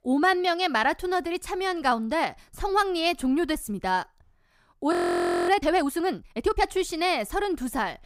5만 명의 마라토너들이 참여한 가운데 성황리에 종료됐습니다. 올해 대회 우승은 에티오피아 출신의 32살